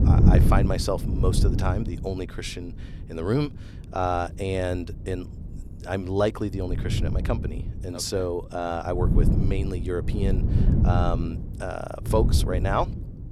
I, I find myself most of the time the only Christian in the room. Uh, and in, I'm likely the only Christian at my company. And okay. so uh, I work with mainly European um, uh, folks right now.